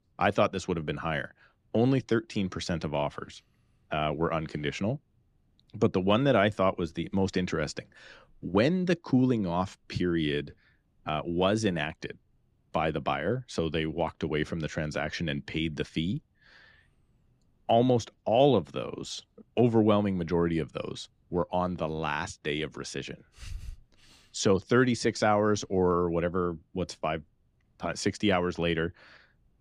I thought this would have been higher. Only 13% of offers uh, were unconditional. But the one that I thought was the most interesting when the cooling off period uh, was enacted by the buyer, so they walked away from the transaction and paid the fee. Almost all of those, overwhelming majority of those, were on the last day of rescission. So, 36 hours or whatever, what's five, 60 hours later,